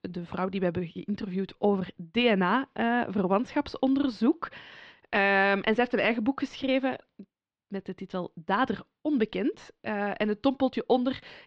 de vrouw die we hebben geïnterviewd over DNA-verwantschapsonderzoek. Uh, um, en zij heeft een eigen boek geschreven. Met de titel Dader Onbekend. Uh, en het tompeltje onder